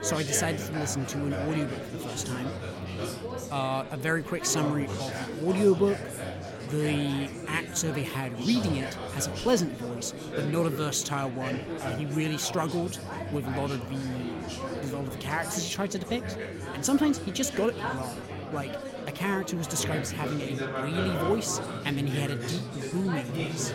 So I decided to listen to an audiobook for the first time. Uh, a very quick summary of the audiobook. The actor they had reading it has a pleasant voice, but not a versatile one. Uh, he really struggled. With a lot of the all of the characters he tried to depict, and sometimes he just got it wrong, like a character was described as having an oily voice, and then he had a deep booming voice.